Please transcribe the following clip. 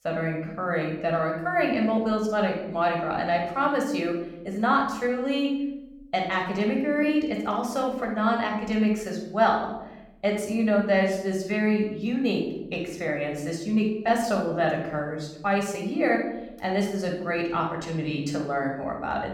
that are that are occurring in Mobile's Mardi Gras. And I promise you, it's not truly an academic read. It's also for non-academics as well. It's, you know, there's this very unique experience, this unique festival that occurs twice a year. And this is a great opportunity to learn more about